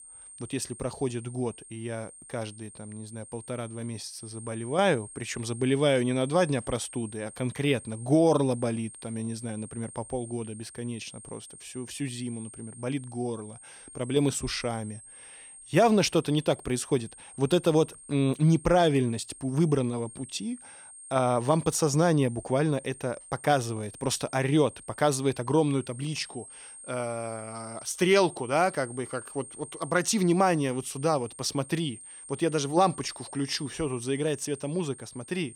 вот если проходит год, и я каждые, там, не знаю, полтора-два месяца заболеваю, причем заболеваю не на два дня простуды, а конкретно горло болит, там, я не знаю, например, по полгода бесконечно просто, всю, всю зиму, например, болит горло, проблемы с ушами. Явно что-то не так происходит. Вот эта вот неправильность выбранного пути, вам подсознание буквально это показывает, просто орет, показывает огромную табличку. Э, стрелку, да, как бы, как вот, вот обрати внимание вот сюда, вот посмотри, вот я даже в лампочку включу, все тут заиграет цвета музыка, смотри,